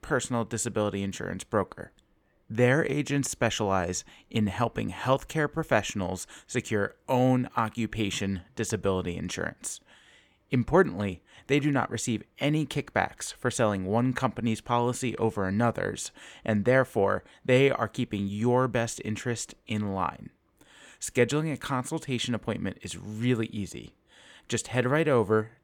personal disability insurance broker. Their agents specialize in helping healthcare professionals secure own occupation disability insurance. Importantly, they do not receive any kickbacks for selling one company's policy over another's, and therefore, they are keeping your best interest in line. Scheduling a consultation appointment is really easy. Just head right over